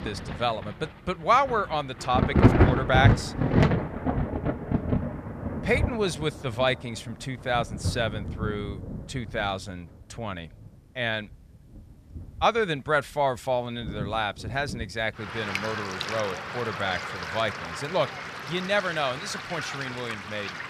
this development, but, but while we're on the topic of quarterbacks, Peyton was with the Vikings from 2007 through 2020. And other than Brett Favre falling into their laps, it hasn't exactly been a murderer's row at quarterback for the Vikings. And look, you never know. And this is a point Shereen Williams made